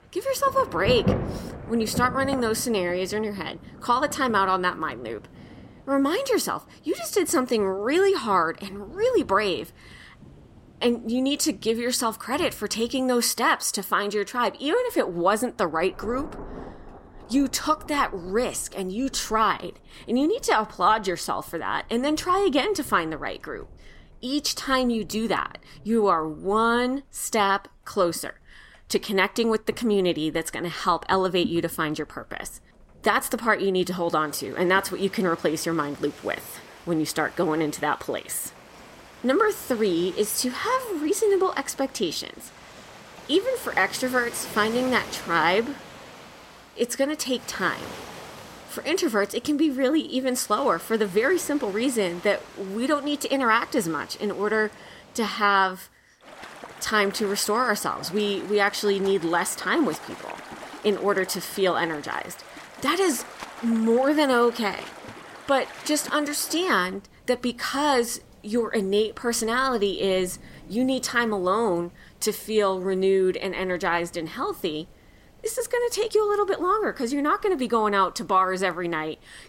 Give yourself a break. When you start running those scenarios in your head, call a timeout on that mind loop. Remind yourself, you just did something really hard and really brave. And you need to give yourself credit for taking those steps to find your tribe, even if it wasn't the right group. You took that risk and you tried and you need to applaud yourself for that and then try again to find the right group. Each time you do that, you are one step closer to connecting with the community that's going to help elevate you to find your purpose. That's the part you need to hold on to. And that's what you can replace your mind loop with when you start going into that place. Number three is to have reasonable expectations. Even for extroverts, finding that tribe it's going to take time. For introverts, it can be really even slower for the very simple reason that we don't need to interact as much in order to have time to restore ourselves. We, we actually need less time with people in order to feel energized. That is more than okay. But just understand that because your innate personality is you need time alone to feel renewed and energized and healthy. This is going to take you a little bit longer because you're not going to be going out to bars every night.